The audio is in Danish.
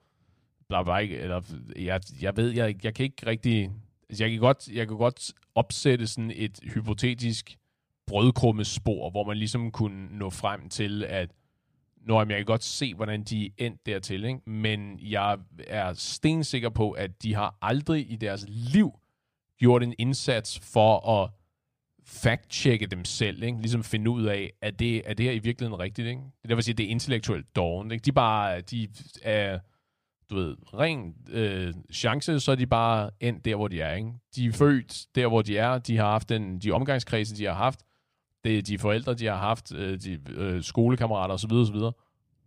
der var ikke, eller jeg, jeg, ved, jeg, jeg, kan ikke rigtig... jeg, kan godt, jeg kan godt opsætte sådan et hypotetisk brødkrummespor, spor, hvor man ligesom kunne nå frem til, at når jeg kan godt se, hvordan de er endt dertil. Ikke? Men jeg er stensikker på, at de har aldrig i deres liv gjort en indsats for at fact-checke dem selv, ikke? ligesom finde ud af, at det, er det her i virkeligheden rigtigt? Ikke? Det, sig, at det er sige, det er intellektuelt De bare, de er... Uh, bare... Ren øh, chance Så er de bare endt der hvor de er ikke? De er født der hvor de er De har haft den de omgangskredse De har haft det, de forældre De har haft øh, de øh, skolekammerater osv., osv.